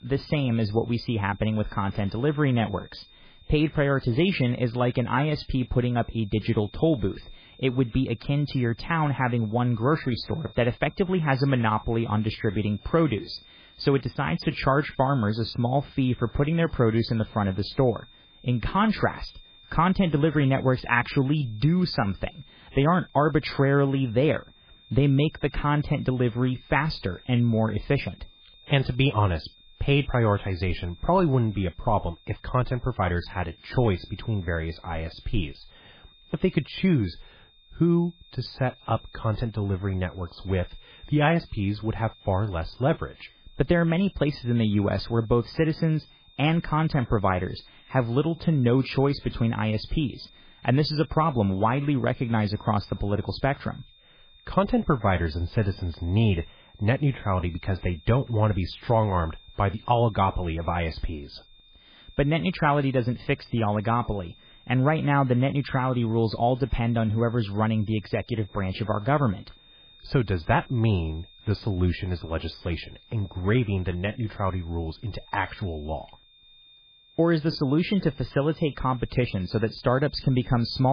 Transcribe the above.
the same as what we see happening with content delivery networks. Paid prioritization is like an ISP putting up a digital toll booth. It would be akin to your town having one grocery store that effectively has a monopoly on distributing produce. So it decides to charge farmers a small fee for putting their produce in the front of the store. In contrast, content delivery networks actually do something, they aren't arbitrarily there. They make the content delivery faster and more efficient. And to be honest, paid prioritization probably wouldn't be a problem if content providers had a choice between various ISPs. If they could choose who to set up content delivery networks with, the ISPs would have far less leverage. But there are many places in the US where both citizens and content providers have little to no choice between ISPs, and this is a problem widely recognized across the political spectrum. Content providers and citizens need net neutrality because they don't want to be strong armed by the oligopoly of ISPs. But net neutrality doesn't fix the oligopoly. And right now, the net neutrality rules all depend on whoever's running the executive branch of our government. So, does that mean the solution is legislation, engraving the net neutrality rules into actual law? Or is the solution to facilitate competition so that startups can become